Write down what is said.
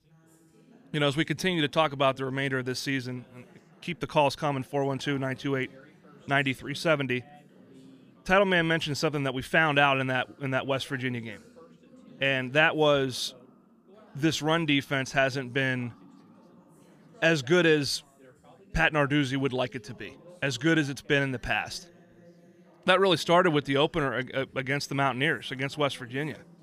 you know as we continue to talk about the remainder of this season and keep the calls coming 412-928-9370 Title man mentioned something that we found out in that in that West Virginia game, and that was this run defense hasn't been as good as Pat Narduzzi would like it to be, as good as it's been in the past. That really started with the opener against the Mountaineers, against West Virginia.